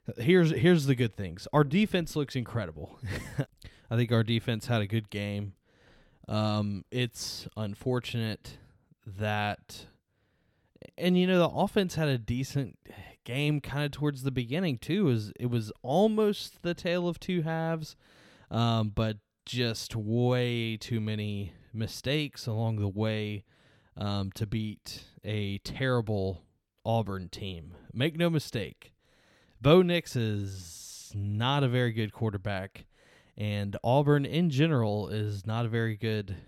here's the good things. Our defense looks incredible. I think our defense had a good game. Um, it's unfortunate that, and you know, the offense had a decent game kind of towards the beginning, too. It was, it was almost the tail of two halves, um, but just way too many. Mistakes along the way um, to beat a terrible Auburn team. Make no mistake, Bo Nix is not a very good quarterback, and Auburn in general is not a very good